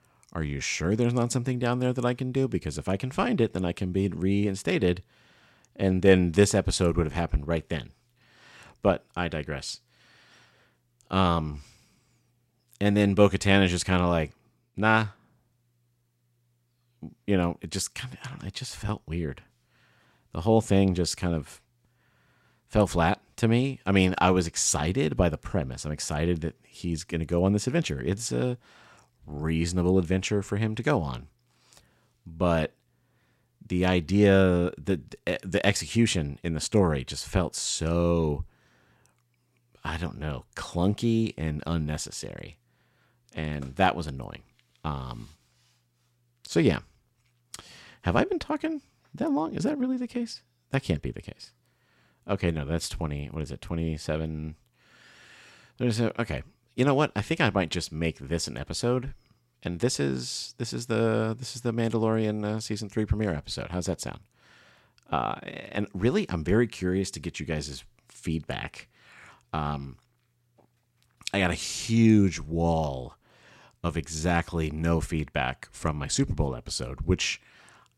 are you sure there's not something down there that i can do because if i can find it then i can be reinstated and then this episode would have happened right then but i digress Um, and then bokatana is just kind of like nah you know it just kind of it just felt weird the whole thing just kind of fell flat to me i mean i was excited by the premise i'm excited that he's going to go on this adventure it's a uh, reasonable adventure for him to go on but the idea that the execution in the story just felt so I don't know clunky and unnecessary and that was annoying um so yeah have I been talking that long is that really the case that can't be the case okay no that's 20 what is it 27' 27, 27, okay you know what i think i might just make this an episode and this is this is the this is the mandalorian uh, season 3 premiere episode how's that sound uh, and really i'm very curious to get you guys' feedback um, i got a huge wall of exactly no feedback from my super bowl episode which